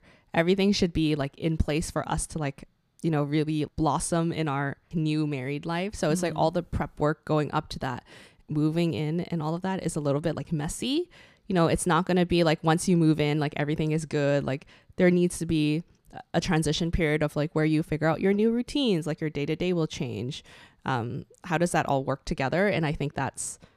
everything should be like in place for us to like. You know, really blossom in our new married life. So it's mm-hmm. like all the prep work going up to that. Moving in and all of that is a little bit like messy. You know, it's not going to be like once you move in, like everything is good. Like there needs to be a transition period of like where you figure out your new routines, like your day to day will change. Um, how does that all work together? And I think that's